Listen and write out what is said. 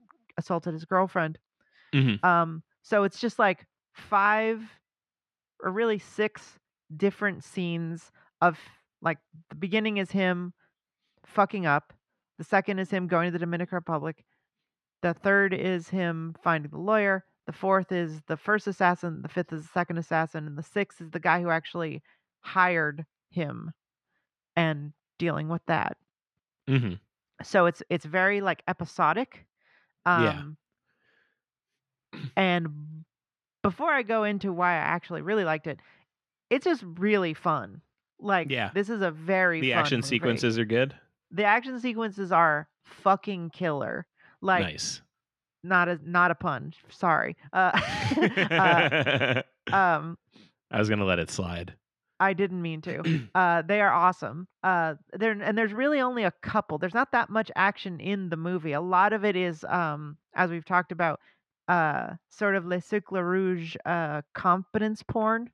assaulted his girlfriend. Mm-hmm. Um, so it's just like five or really six different scenes of like the beginning is him fucking up. The second is him going to the Dominican Republic. The third is him finding the lawyer. The fourth is the first assassin. The fifth is the second assassin. And the sixth is the guy who actually hired him. And dealing with that, mm-hmm. so it's it's very like episodic. Um, yeah. And before I go into why I actually really liked it, it's just really fun. Like, yeah. this is a very the fun action movie. sequences are good. The action sequences are fucking killer. Like, nice. Not a not a punch. Sorry. Uh, uh, um, I was gonna let it slide. I didn't mean to. Uh, they are awesome. Uh, there and there's really only a couple. There's not that much action in the movie. A lot of it is, um, as we've talked about, uh, sort of le circler rouge uh, confidence porn,